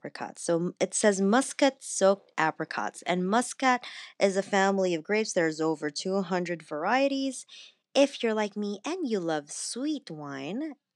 So it says muscat soaked apricots. And muscat is a family of grapes. There's over 200 varieties. If you're like me and you love sweet wine,